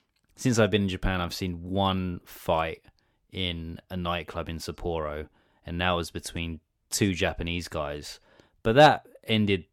since I've been in Japan. I've seen one fight in a nightclub in Sapporo, and now was between two Japanese guys. But that. Ended